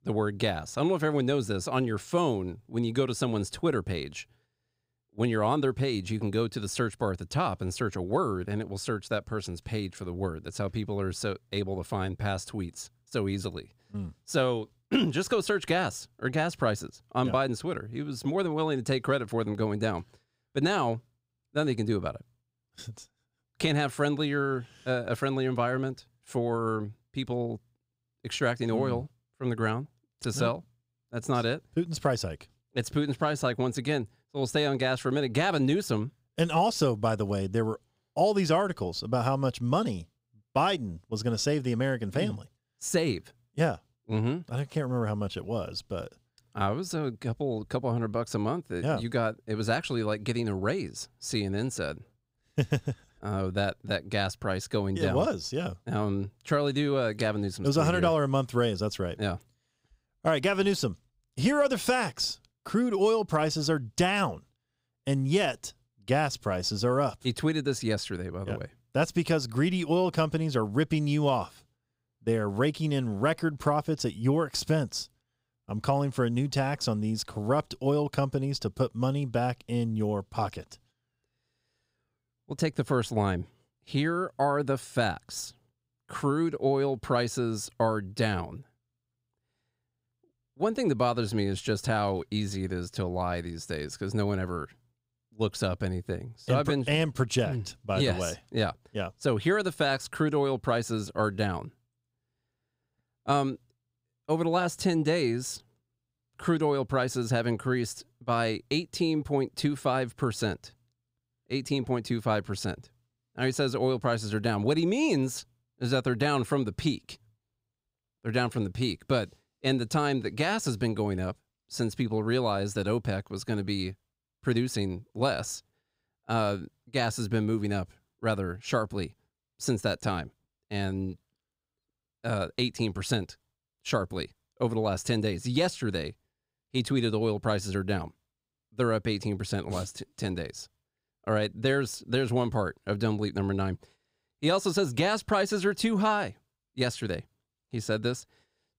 the word "gas." I don't know if everyone knows this. On your phone, when you go to someone's Twitter page, when you're on their page, you can go to the search bar at the top and search a word and it will search that person's page for the word. That's how people are so able to find past tweets so easily. Mm. So just go search gas or gas prices on yeah. Biden's Twitter. He was more than willing to take credit for them going down. But now, nothing can do about it. Can't have friendlier uh, a friendly environment for people extracting mm. oil from the ground to mm. sell. That's not it. Putin's price hike. It's Putin's price hike once again. So we'll stay on gas for a minute, Gavin Newsom. And also, by the way, there were all these articles about how much money Biden was going to save the American family. Save? Yeah. Mm-hmm. I can't remember how much it was, but I was a uh, couple, couple hundred bucks a month. It, yeah. You got it was actually like getting a raise. CNN said uh, that that gas price going down. It was, yeah. Um, Charlie, do uh, Gavin Newsom. It was a hundred dollar a month raise. That's right. Yeah. All right, Gavin Newsom. Here are the facts. Crude oil prices are down, and yet gas prices are up. He tweeted this yesterday, by the yep. way. That's because greedy oil companies are ripping you off. They are raking in record profits at your expense. I'm calling for a new tax on these corrupt oil companies to put money back in your pocket. We'll take the first line. Here are the facts crude oil prices are down. One thing that bothers me is just how easy it is to lie these days because no one ever looks up anything. So and, I've been, and project, by yes, the way, yeah, yeah. So here are the facts: crude oil prices are down. Um, over the last ten days, crude oil prices have increased by eighteen point two five percent. Eighteen point two five percent. Now he says oil prices are down. What he means is that they're down from the peak. They're down from the peak, but. And the time that gas has been going up since people realized that OPEC was going to be producing less, uh, gas has been moving up rather sharply since that time, and uh, 18% sharply over the last ten days. Yesterday, he tweeted, oil prices are down. They're up 18% in the last t- ten days." All right, there's there's one part of dumb bleep number nine. He also says gas prices are too high. Yesterday, he said this.